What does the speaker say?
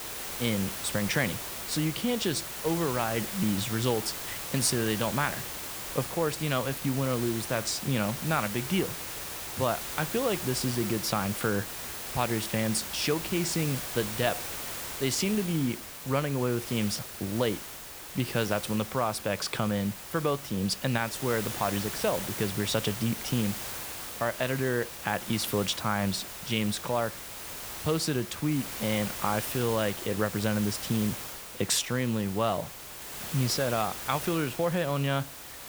in spring training. So, you can't just override these results and say they don't matter. Of course, you know, if you win or lose, that's, you know, not a big deal. But I feel like this is a good sign for Padres fans showcasing the depth. They seem to be running away with games late because that's when the prospects come in for both teams. And that's where the Padres excel because we're such a deep team. Our editor at East Village Times, James Clark, posted a tweet and I feel like it represented this team extremely well. He said, uh, outfielders Jorge Oña,